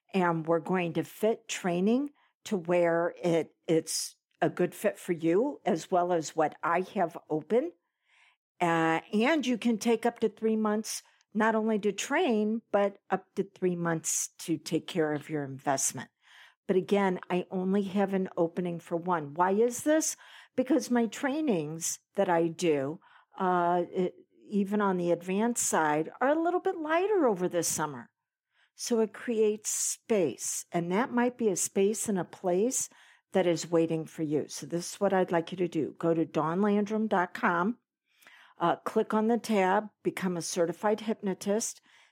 and we're going to fit training to where it, it's a good fit for you, as well as what I have open. Uh, and you can take up to three months, not only to train, but up to three months to take care of your investment. But again, I only have an opening for one. Why is this? Because my trainings that I do, uh, it, even on the advanced side, are a little bit lighter over this summer, so it creates space, and that might be a space and a place that is waiting for you. So this is what I'd like you to do: go to dawnlandrum.com, uh, click on the tab, become a certified hypnotist,